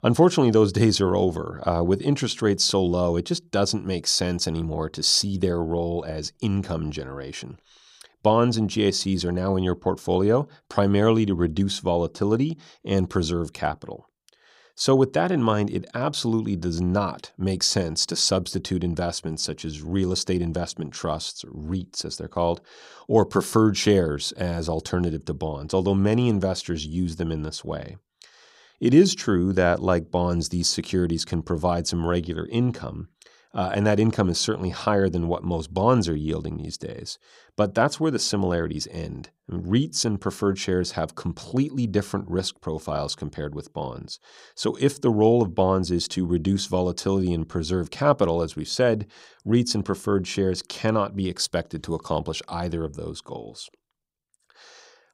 Unfortunately, those days are over. Uh, with interest rates so low, it just doesn't make sense anymore to see their role as income generation. Bonds and jcs are now in your portfolio primarily to reduce volatility and preserve capital. So, with that in mind, it absolutely does not make sense to substitute investments such as real estate investment trusts, or REITs as they're called, or preferred shares as alternative to bonds, although many investors use them in this way. It is true that, like bonds, these securities can provide some regular income, uh, and that income is certainly higher than what most bonds are yielding these days. But that's where the similarities end. And REITs and preferred shares have completely different risk profiles compared with bonds. So, if the role of bonds is to reduce volatility and preserve capital, as we've said, REITs and preferred shares cannot be expected to accomplish either of those goals.